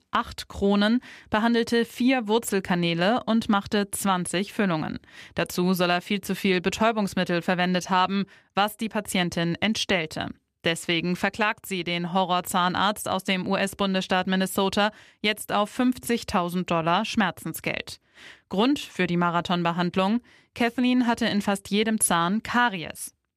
acht Kronen, behandelte vier Wurzelkanäle und machte 20 Füllungen. Dazu soll er viel zu viel Betäubungsmittel verwendet haben, was die Patientin entstellte. Deswegen verklagt sie den Horrorzahnarzt aus dem US-Bundesstaat Minnesota jetzt auf 50.000 Dollar Schmerzensgeld. Grund für die Marathonbehandlung, Kathleen hatte in fast jedem Zahn Karies.